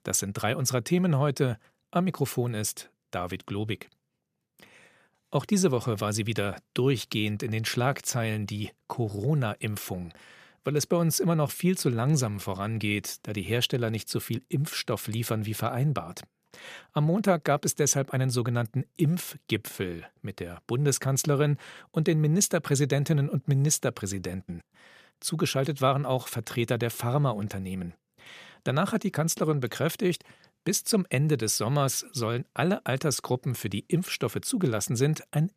Das sind drei unserer Themen heute. Am Mikrofon ist David Globig. Auch diese Woche war sie wieder durchgehend in den Schlagzeilen die Corona-Impfung, weil es bei uns immer noch viel zu langsam vorangeht, da die Hersteller nicht so viel Impfstoff liefern wie vereinbart. Am Montag gab es deshalb einen sogenannten Impfgipfel mit der Bundeskanzlerin und den Ministerpräsidentinnen und Ministerpräsidenten. Zugeschaltet waren auch Vertreter der Pharmaunternehmen. Danach hat die Kanzlerin bekräftigt, bis zum Ende des Sommers sollen alle Altersgruppen, für die Impfstoffe zugelassen sind, ein